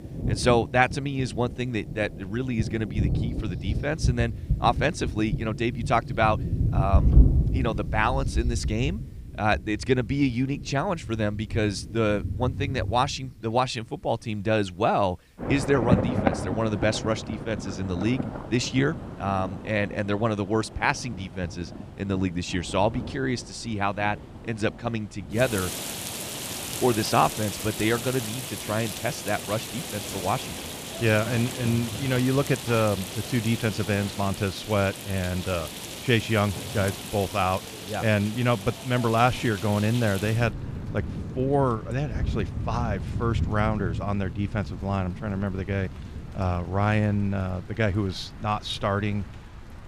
and so that to me is one thing that, that really is going to be the key for the defense and then offensively you know dave you talked about um, you know the balance in this game uh, it's going to be a unique challenge for them because the one thing that washington, the washington football team does well is their run defense they're one of the best rush defenses in the league this year um, and and they're one of the worst passing defenses in the league this year so i'll be curious to see how that Ends up coming together for this offense, but they are going to need to try and test that rush defense for Washington. Yeah, and and you know you look at um, the two defensive ends, Montez Sweat and uh, Chase Young, guys both out. Yeah, and you know, but remember last year going in there, they had like four, they had actually five first rounders on their defensive line. I'm trying to remember the guy, uh, Ryan, uh, the guy who was not starting.